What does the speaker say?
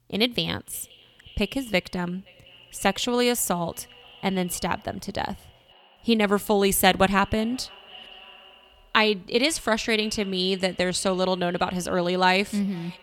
in advance pick his victim sexually assault and then stab them to death. He never fully said what happened. I it is frustrating to me that there's so little known about his early life